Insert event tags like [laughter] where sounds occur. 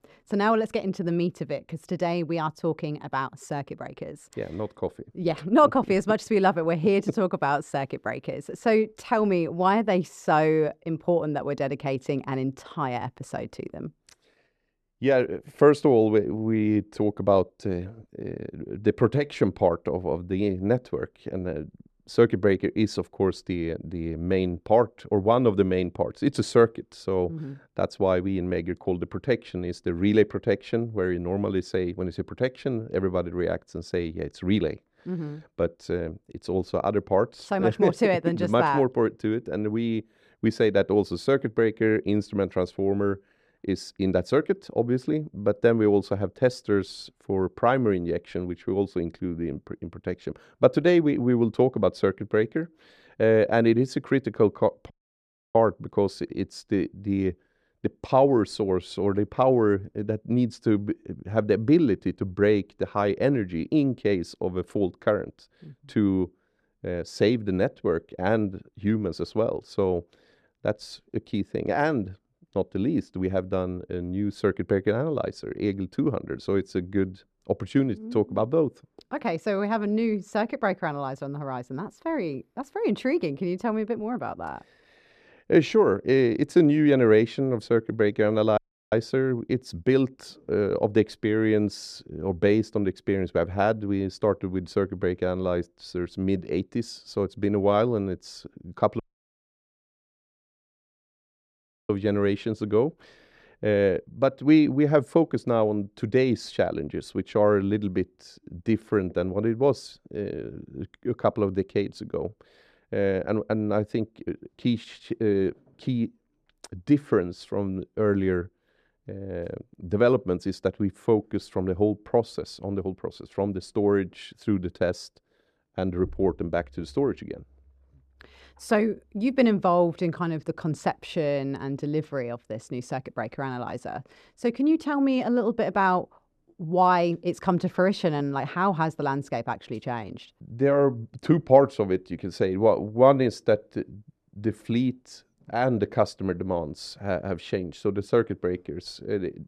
so now let's get into the meat of it because today we are talking about circuit breakers yeah not coffee yeah not coffee [laughs] as much as we love it we're here to talk about circuit breakers so tell me why are they so important that we're dedicating an entire episode to them yeah first of all we, we talk about uh, uh, the protection part of, of the network and the uh, circuit breaker is of course the, the main part or one of the main parts it's a circuit so mm-hmm. that's why we in Megger call the protection is the relay protection where you normally say when you say protection everybody reacts and say yeah it's relay mm-hmm. but uh, it's also other parts so much more to it than just [laughs] much that much more part to it and we, we say that also circuit breaker instrument transformer is in that circuit obviously but then we also have testers for primary injection which we also include imp- in protection but today we, we will talk about circuit breaker uh, and it is a critical co- part because it's the, the, the power source or the power that needs to b- have the ability to break the high energy in case of a fault current mm-hmm. to uh, save the network and humans as well so that's a key thing and not the least, we have done a new circuit breaker analyzer, Eagle Two Hundred. So it's a good opportunity mm-hmm. to talk about both. Okay, so we have a new circuit breaker analyzer on the horizon. That's very that's very intriguing. Can you tell me a bit more about that? Uh, sure, it's a new generation of circuit breaker analyzer. It's built uh, of the experience or based on the experience we have had. We started with circuit breaker analyzers mid eighties, so it's been a while and it's a couple of generations ago. Uh, but we, we have focused now on today's challenges, which are a little bit different than what it was uh, a couple of decades ago. Uh, and, and I think key uh, key difference from earlier uh, developments is that we focus from the whole process on the whole process, from the storage through the test and the report and back to the storage again so you've been involved in kind of the conception and delivery of this new circuit breaker analyzer so can you tell me a little bit about why it's come to fruition and like how has the landscape actually changed there are two parts of it you can say well one is that the fleet and the customer demands have changed so the circuit breakers